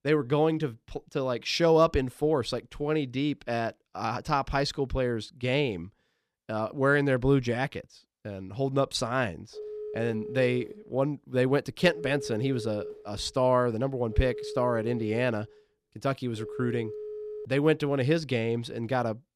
they were going to to like show up in force like 20 deep at a top high school players game uh, wearing their blue jackets and holding up signs and they one they went to kent benson he was a, a star the number one pick star at indiana kentucky was recruiting they went to one of his games and got a